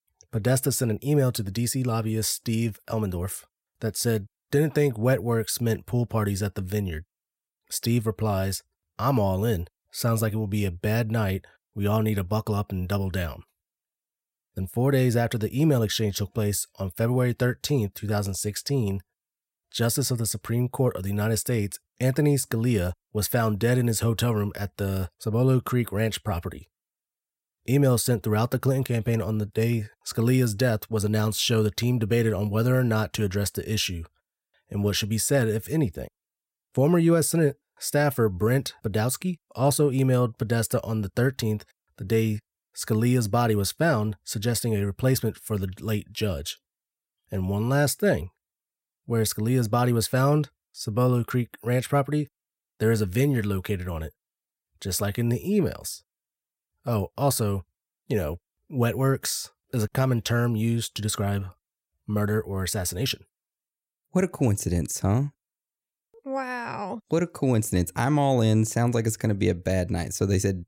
Podesta sent an email to the DC lobbyist Steve Elmendorf that said, didn't think wet works meant pool parties at the vineyard. Steve replies, I'm all in. Sounds like it will be a bad night. We all need to buckle up and double down. Then four days after the email exchange took place on february 13, twenty sixteen, Justice of the Supreme Court of the United States, Anthony Scalia, was found dead in his hotel room at the Sabolo Creek Ranch property. Emails sent throughout the Clinton campaign on the day Scalia's death was announced show the team debated on whether or not to address the issue, and what should be said, if anything. Former U.S. Senate Staffer Brent Podowski also emailed Podesta on the 13th, the day Scalia's body was found, suggesting a replacement for the late judge. And one last thing, where Scalia's body was found, Cibolo Creek Ranch property, there is a vineyard located on it, just like in the emails. Oh, also, you know, wetworks is a common term used to describe murder or assassination. What a coincidence, huh? Wow. What a coincidence. I'm all in. Sounds like it's going to be a bad night. So they said,